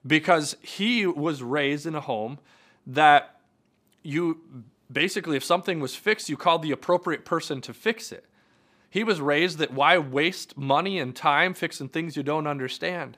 because he was raised in a home that you. Basically, if something was fixed, you called the appropriate person to fix it. He was raised that why waste money and time fixing things you don't understand?